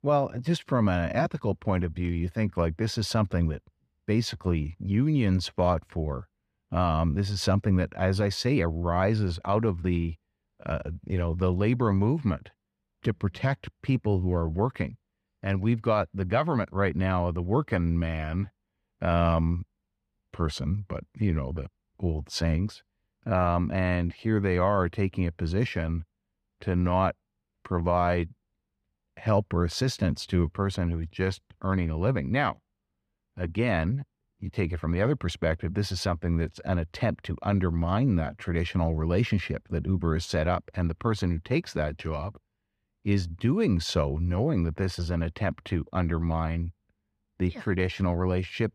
well just from an ethical point of view you think like this is something that basically unions fought for um, this is something that as i say arises out of the uh, you know, the labor movement to protect people who are working, and we've got the government right now, the working man, um, person, but you know, the old sayings, um, and here they are taking a position to not provide help or assistance to a person who's just earning a living now, again. You take it from the other perspective, this is something that's an attempt to undermine that traditional relationship that Uber has set up and the person who takes that job is doing so knowing that this is an attempt to undermine the yeah. traditional relationship